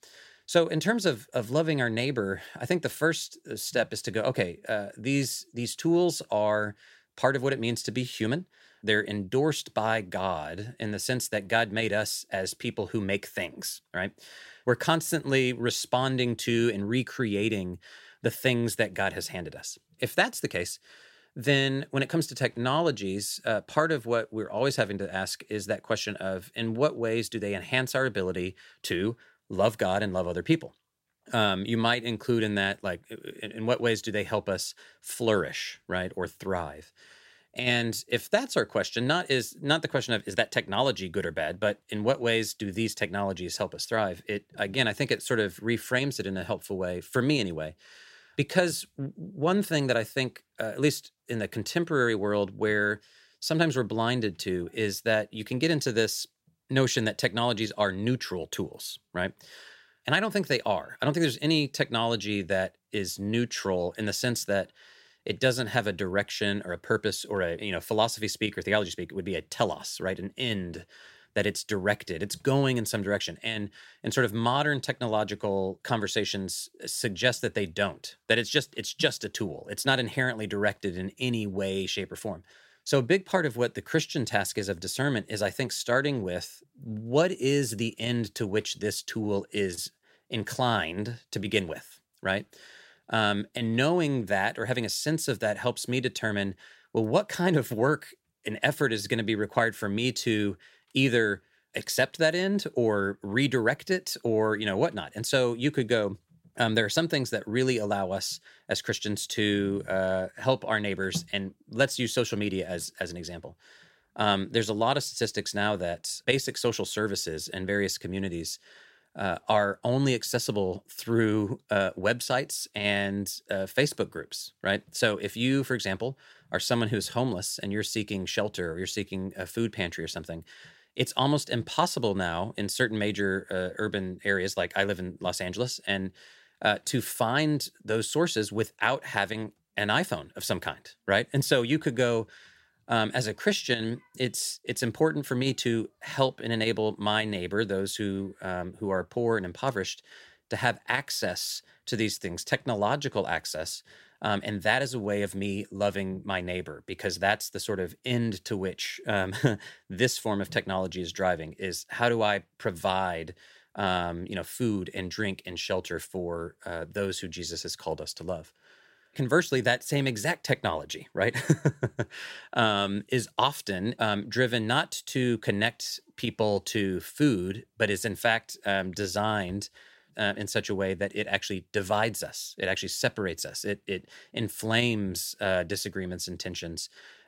So, in terms of of loving our neighbor, I think the first step is to go. Okay, uh, these these tools are part of what it means to be human. They're endorsed by God in the sense that God made us as people who make things. Right? We're constantly responding to and recreating the things that God has handed us. If that's the case, then when it comes to technologies, uh, part of what we're always having to ask is that question of: In what ways do they enhance our ability to? love god and love other people um, you might include in that like in, in what ways do they help us flourish right or thrive and if that's our question not is not the question of is that technology good or bad but in what ways do these technologies help us thrive it again i think it sort of reframes it in a helpful way for me anyway because one thing that i think uh, at least in the contemporary world where sometimes we're blinded to is that you can get into this Notion that technologies are neutral tools, right? And I don't think they are. I don't think there's any technology that is neutral in the sense that it doesn't have a direction or a purpose or a you know philosophy speak or theology speak. It would be a telos, right? An end that it's directed. It's going in some direction. And and sort of modern technological conversations suggest that they don't. That it's just it's just a tool. It's not inherently directed in any way, shape, or form. So, a big part of what the Christian task is of discernment is, I think, starting with what is the end to which this tool is inclined to begin with, right? Um, and knowing that or having a sense of that helps me determine, well, what kind of work and effort is going to be required for me to either accept that end or redirect it or, you know, whatnot. And so you could go, um, there are some things that really allow us as Christians to uh, help our neighbors, and let's use social media as as an example. Um, there's a lot of statistics now that basic social services in various communities uh, are only accessible through uh, websites and uh, Facebook groups, right? So, if you, for example, are someone who's homeless and you're seeking shelter or you're seeking a food pantry or something, it's almost impossible now in certain major uh, urban areas. Like I live in Los Angeles, and uh, to find those sources without having an iphone of some kind right and so you could go um, as a christian it's it's important for me to help and enable my neighbor those who um, who are poor and impoverished to have access to these things technological access um, and that is a way of me loving my neighbor because that's the sort of end to which um, this form of technology is driving is how do i provide um, you know, food and drink and shelter for uh, those who Jesus has called us to love. Conversely, that same exact technology, right, um, is often um, driven not to connect people to food, but is in fact um, designed uh, in such a way that it actually divides us. It actually separates us. It it inflames uh, disagreements and tensions,